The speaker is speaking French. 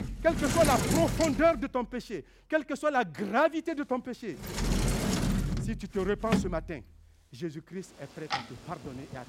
quelle que soit la profondeur de ton péché, quelle que soit la gravité de ton péché, si tu te répands ce matin, Jésus-Christ est prêt à te pardonner et à